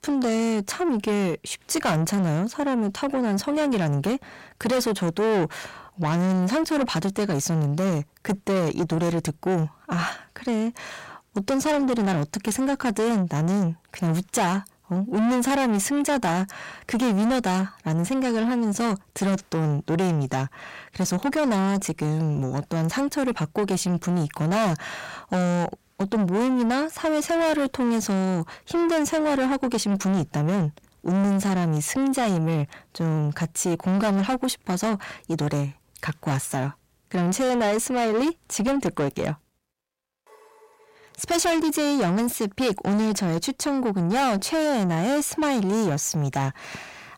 참 이게 쉽지가 않잖아요. 사람의 타고난 성향이라는 게 그래서 저도 많은 상처를 받을 때가 있었는데 그때 이 노래를 듣고 아 그래 어떤 사람들이 날 어떻게 생각하든 나는 그냥 웃자. 어? 웃는 사람이 승자다. 그게 위너다라는 생각을 하면서 들었던 노래입니다. 그래서 혹여나 지금 뭐어떤 상처를 받고 계신 분이 있거나 어. 어떤 모임이나 사회생활을 통해서 힘든 생활을 하고 계신 분이 있다면 웃는 사람이 승자임을 좀 같이 공감을 하고 싶어서 이 노래 갖고 왔어요. 그럼 최애나의 스마일리 지금 듣고 올게요. 스페셜 DJ 영은스 픽 오늘 저의 추천곡은요 최애나의 스마일리 였습니다.